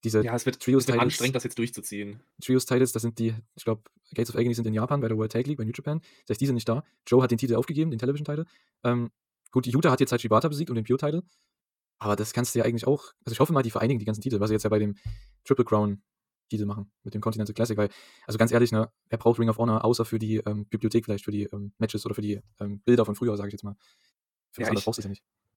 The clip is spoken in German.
Diese Ja, es wird, Trios es wird Titles, anstrengend, das jetzt durchzuziehen. Trios Titles, das sind die, ich glaube, Gates of Agony sind in Japan bei der World Tag League, bei New Japan. Das heißt, die sind nicht da. Joe hat den Titel aufgegeben, den Television-Titel. Ähm, gut, Juta hat jetzt halt Shibata besiegt und um den Pure-Titel. Aber das kannst du ja eigentlich auch. Also, ich hoffe mal, die vereinigen die ganzen Titel, was sie jetzt ja bei dem Triple Crown-Titel machen. Mit dem Continental Classic. Weil, also ganz ehrlich, ne, er braucht Ring of Honor, außer für die ähm, Bibliothek vielleicht, für die ähm, Matches oder für die ähm, Bilder von früher, sage ich jetzt mal. Für ja, was anderes brauchst du es ja nicht.